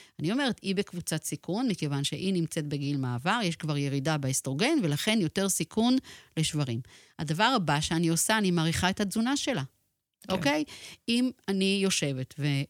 אני אומרת, היא בקבוצת סיכון, מכיוון שהיא נמצאת בגיל מעבר, יש כבר ירידה באסטרוגן, ולכן יותר סיכון לשברים. הדבר הבא שאני עושה, אני מעריכה את התזונה שלה, אוקיי? Okay. Okay? אם אני יושבת